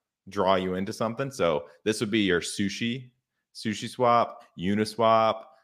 draw you into something. So this would be your sushi, sushi swap, Uniswap,